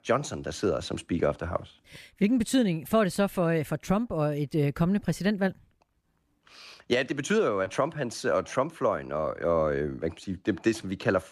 Johnson, der sidder som Speaker of the House. Hvilken betydning får det så for for Trump og et kommende præsidentvalg? Ja, det betyder jo, at Trump hans, og trump og, og hvad kan sige, det, det, som vi kalder